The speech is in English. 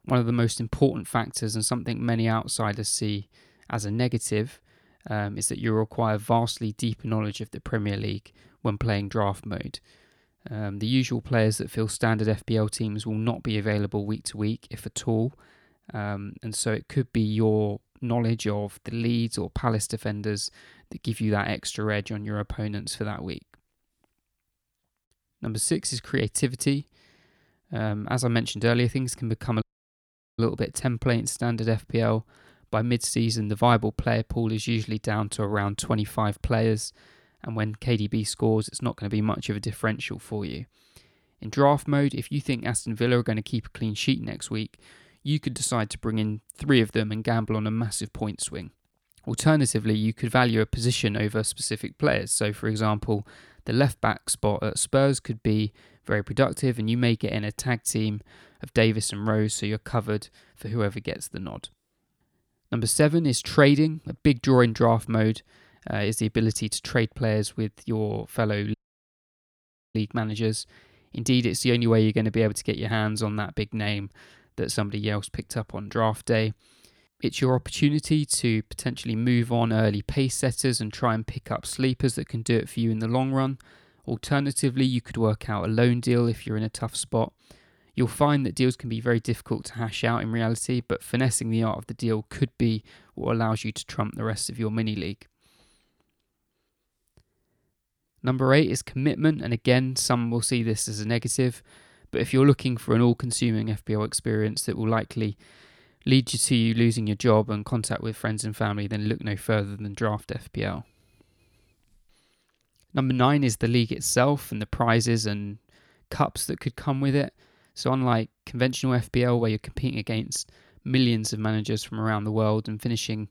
one of the most important factors and something many outsiders see as a negative um, is that you require vastly deeper knowledge of the premier league when playing draft mode. Um, the usual players that fill standard fbl teams will not be available week to week, if at all. Um, and so it could be your knowledge of the leads or palace defenders that give you that extra edge on your opponents for that week. number six is creativity. Um, as I mentioned earlier, things can become a little bit template in standard FPL. By mid-season, the viable player pool is usually down to around 25 players and when KDB scores, it's not going to be much of a differential for you. In draft mode, if you think Aston Villa are going to keep a clean sheet next week, you could decide to bring in three of them and gamble on a massive point swing. Alternatively, you could value a position over specific players. So for example, the left-back spot at Spurs could be very productive, and you may get in a tag team of Davis and Rose, so you're covered for whoever gets the nod. Number seven is trading. A big draw in draft mode uh, is the ability to trade players with your fellow league managers. Indeed, it's the only way you're going to be able to get your hands on that big name that somebody else picked up on draft day. It's your opportunity to potentially move on early pace setters and try and pick up sleepers that can do it for you in the long run alternatively you could work out a loan deal if you're in a tough spot you'll find that deals can be very difficult to hash out in reality but finessing the art of the deal could be what allows you to trump the rest of your mini-league number eight is commitment and again some will see this as a negative but if you're looking for an all-consuming fpl experience that will likely lead you to you losing your job and contact with friends and family then look no further than draft fpl Number nine is the league itself and the prizes and cups that could come with it. So, unlike conventional FBL, where you're competing against millions of managers from around the world and finishing